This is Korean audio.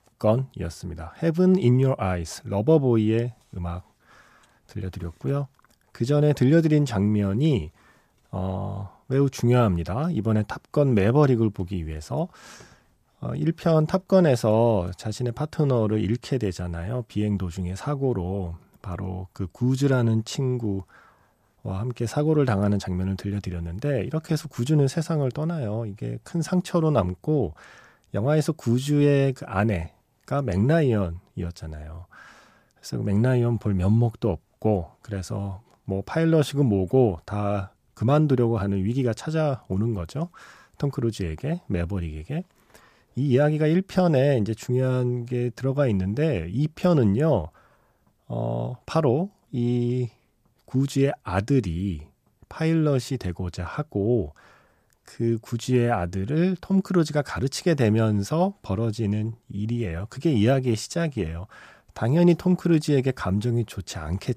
Heaven in Your Eyes 러버보이의 음악 들려드렸고요 그 전에 들려드린 장면이 어, 매우 중요합니다 이번에 탑건 매버릭을 보기 위해서 어, 1편 탑건에서 자신의 파트너를 잃게 되잖아요 비행 도중에 사고로 바로 그 구즈라는 친구와 함께 사고를 당하는 장면을 들려드렸는데 이렇게 해서 구즈는 세상을 떠나요. 이게 큰 상처로 남고 영화에서 구즈의 그 아내가 맥나이언이었잖아요. 그래서 그 맥나이언 볼 면목도 없고 그래서 뭐 파일럿이 그 뭐고 다 그만두려고 하는 위기가 찾아오는 거죠. 턴크루즈에게, 메버릭에게 이 이야기가 1편에 이제 중요한 게 들어가 있는데 2편은요. 어, 바로 이 구주의 아들이 파일럿이 되고자 하고, 그 구주의 아들을 톰 크루즈가 가르치게 되면서 벌어지는 일이에요. 그게 이야기의 시작이에요. 당연히 톰 크루즈에게 감정이 좋지